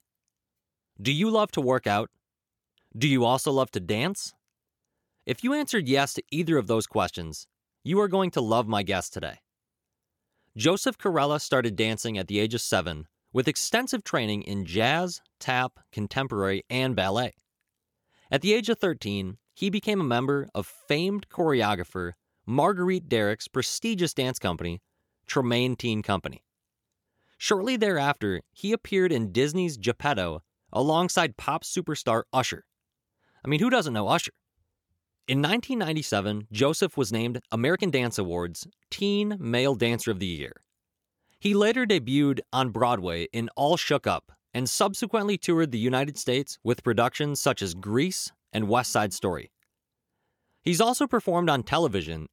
Do you love to work out? Do you also love to dance? If you answered yes to either of those questions, you are going to love my guest today. Joseph Carella started dancing at the age of seven with extensive training in jazz, tap, contemporary, and ballet. At the age of 13, he became a member of famed choreographer Marguerite Derrick's prestigious dance company, Tremaine Teen Company. Shortly thereafter, he appeared in Disney's Geppetto alongside pop superstar Usher. I mean, who doesn't know Usher? In 1997, Joseph was named American Dance Awards Teen Male Dancer of the Year. He later debuted on Broadway in All Shook Up and subsequently toured the United States with productions such as Grease, and West Side Story. He's also performed on television